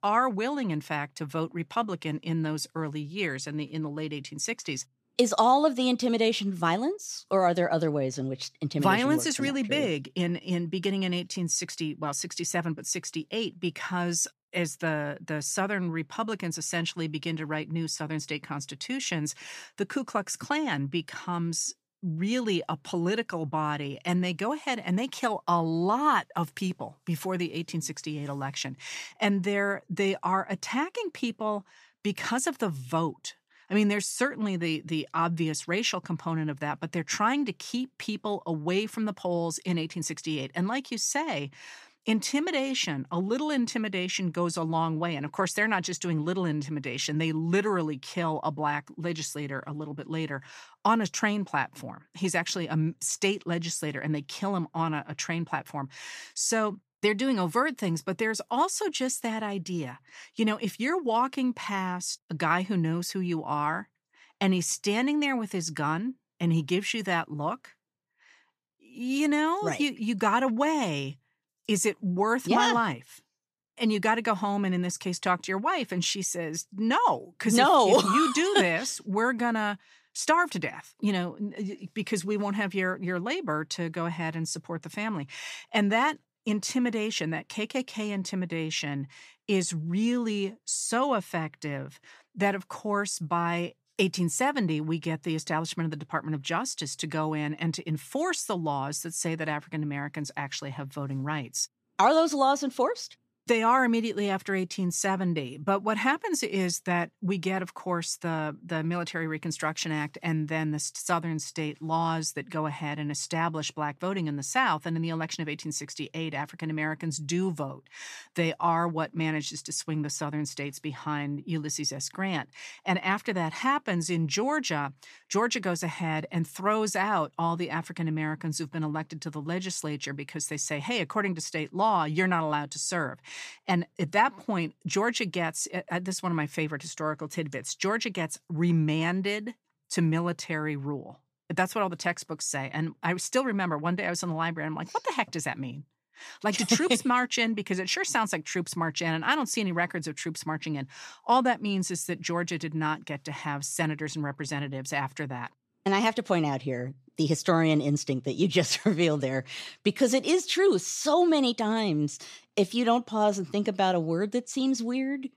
are willing, in fact, to vote Republican in those early years and the in the late 1860s. Is all of the intimidation violence, or are there other ways in which intimidation Violence works is really big in, in beginning in 1860, well, 67, but 68, because as the the Southern Republicans essentially begin to write new Southern state constitutions, the Ku Klux Klan becomes really a political body. And they go ahead and they kill a lot of people before the 1868 election. And they are attacking people because of the vote. I mean, there's certainly the the obvious racial component of that, but they're trying to keep people away from the polls in 1868. And like you say, intimidation—a little intimidation goes a long way. And of course, they're not just doing little intimidation; they literally kill a black legislator a little bit later on a train platform. He's actually a state legislator, and they kill him on a, a train platform. So they're doing overt things but there's also just that idea you know if you're walking past a guy who knows who you are and he's standing there with his gun and he gives you that look you know right. you you got away is it worth yeah. my life and you got to go home and in this case talk to your wife and she says no because no. if, if you do this we're going to starve to death you know because we won't have your your labor to go ahead and support the family and that Intimidation, that KKK intimidation is really so effective that, of course, by 1870, we get the establishment of the Department of Justice to go in and to enforce the laws that say that African Americans actually have voting rights. Are those laws enforced? They are immediately after 1870. But what happens is that we get, of course, the the Military Reconstruction Act and then the Southern state laws that go ahead and establish black voting in the South. And in the election of 1868, African Americans do vote. They are what manages to swing the Southern states behind Ulysses S. Grant. And after that happens in Georgia, Georgia goes ahead and throws out all the African Americans who've been elected to the legislature because they say, hey, according to state law, you're not allowed to serve and at that point georgia gets this is one of my favorite historical tidbits georgia gets remanded to military rule that's what all the textbooks say and i still remember one day i was in the library and i'm like what the heck does that mean like do troops march in because it sure sounds like troops march in and i don't see any records of troops marching in all that means is that georgia did not get to have senators and representatives after that and i have to point out here the historian instinct that you just revealed there. Because it is true, so many times, if you don't pause and think about a word that seems weird,